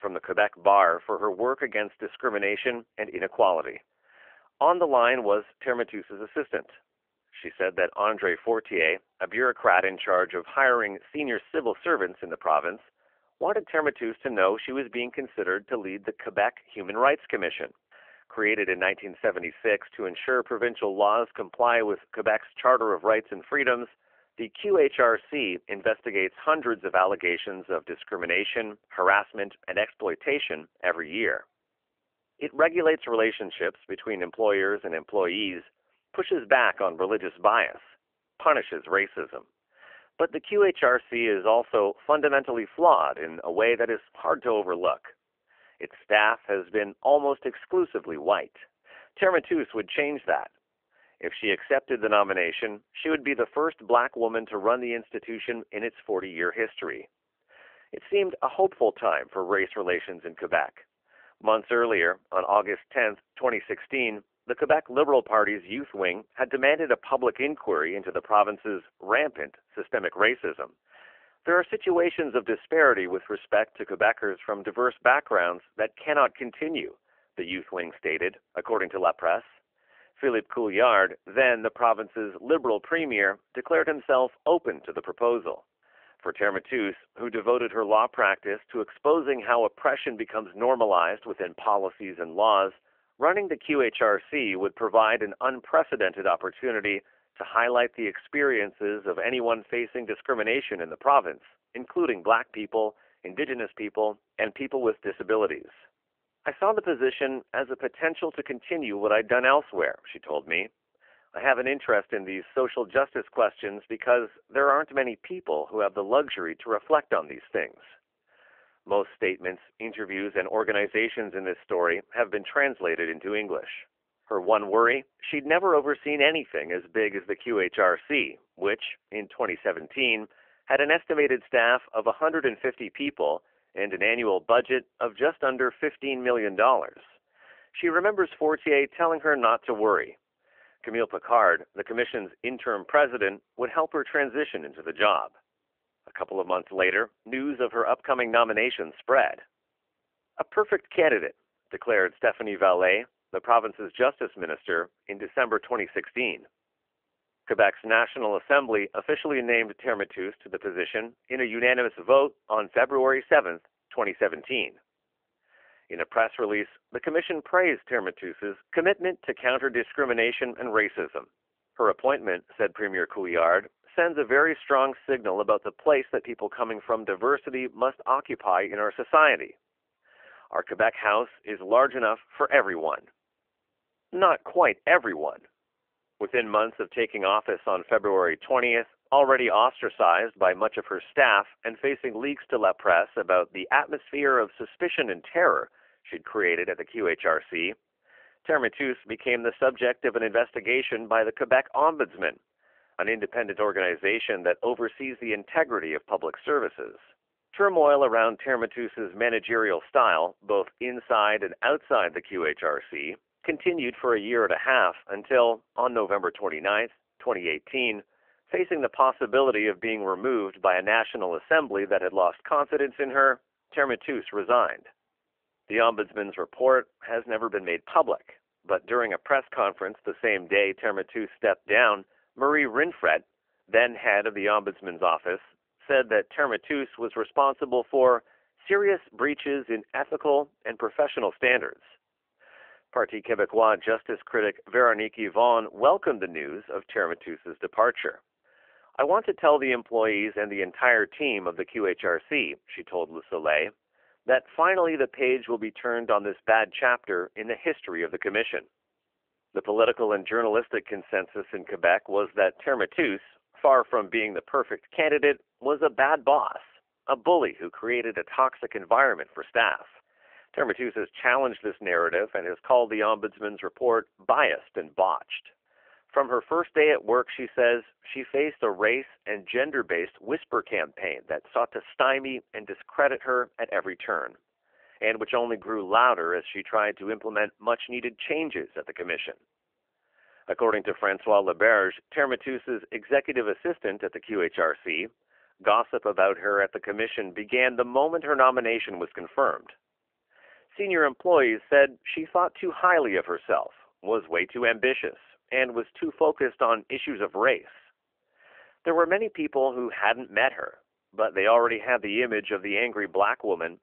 from the Quebec Bar for her work against discrimination and inequality. On the line was Termatus' assistant. She said that Andre Fortier, a bureaucrat in charge of hiring senior civil servants in the province, wanted Termatus to know she was being considered to lead the Quebec Human Rights Commission. Created in 1976 to ensure provincial laws comply with Quebec's Charter of Rights and Freedoms, the QHRC investigates hundreds of allegations of discrimination, harassment, and exploitation every year. It regulates relationships between employers and employees, pushes back on religious bias, punishes racism. But the QHRC is also fundamentally flawed in a way that is hard to overlook. Its staff has been almost exclusively white. Termatous would change that. If she accepted the nomination, she would be the first black woman to run the institution in its 40 year history. It seemed a hopeful time for race relations in Quebec. Months earlier, on August 10, 2016, the Quebec Liberal Party's Youth Wing had demanded a public inquiry into the province's rampant systemic racism. There are situations of disparity with respect to Quebecers from diverse backgrounds that cannot continue, the Youth Wing stated, according to La Presse. Philippe Couillard, then the province's Liberal Premier, declared himself open to the proposal. For Termatus, who devoted her law practice to exposing how oppression becomes normalized within policies and laws, running the QHRC would provide an unprecedented opportunity to highlight the experiences of anyone facing discrimination in the province, including black people, indigenous people, and people with disabilities. I saw the position as a potential to continue what I'd done elsewhere, she told me. I have an interest in these social justice questions because there aren't many people who have the luxury to reflect on these things. Most statements, interviews, and organizations in this story have been translated into English. Her one worry she'd never overseen anything as big as the QHRC, which, in 2017, had an estimated staff of 150 people and an annual budget of just under $15 million. She remembers Fortier telling her not to worry. Camille Picard, the Commission's interim president, would help her transition into the job. A couple of months later, news of her upcoming nomination spread. A perfect candidate, declared Stephanie Vallee, the province's Justice Minister, in December 2016. Quebec's National Assembly officially named Termatus to the position in a unanimous vote on February 7, 2017. In a press release, the Commission praised Termatous' commitment to counter discrimination and racism. Her appointment, said Premier Couillard, sends a very strong signal about the place that people coming from diversity must occupy in our society. Our Quebec house is large enough for everyone. Not quite everyone. Within months of taking office on February 20th, already ostracized by much of her staff and facing leaks to La Presse about the atmosphere of suspicion and terror she'd created at the QHRC, Termatus became the subject of an investigation by the Quebec Ombudsman, an independent organization that oversees the integrity of public services. Turmoil around Termatus's managerial style, both inside and outside the QHRC, Continued for a year and a half until, on November 29, 2018, facing the possibility of being removed by a national assembly that had lost confidence in her, Termeuse resigned. The ombudsman's report has never been made public, but during a press conference the same day, Termeuse stepped down. Marie Rinfret, then head of the ombudsman's office, said that Termeuse was responsible for serious breaches in ethical and professional standards. Parti Quebecois justice critic Veronique Yvonne welcomed the news of Termatus' departure. I want to tell the employees and the entire team of the QHRC, she told Le Soleil, that finally the page will be turned on this bad chapter in the history of the Commission. The political and journalistic consensus in Quebec was that Termatus, far from being the perfect candidate, was a bad boss, a bully who created a toxic environment for staff. Termatous has challenged this narrative and has called the Ombudsman's report biased and botched. From her first day at work, she says she faced a race and gender based whisper campaign that sought to stymie and discredit her at every turn, and which only grew louder as she tried to implement much needed changes at the Commission. According to Francois Leberge, Termatous's executive assistant at the QHRC, gossip about her at the Commission began the moment her nomination was confirmed. Senior employees said she thought too highly of herself, was way too ambitious, and was too focused on issues of race. There were many people who hadn't met her, but they already had the image of the angry black woman